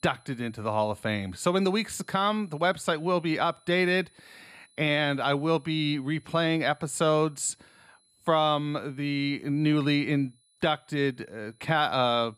into the Hall of Fame. So, in the weeks to come, the website will be updated and I will be replaying episodes. From the newly inducted, uh, ca-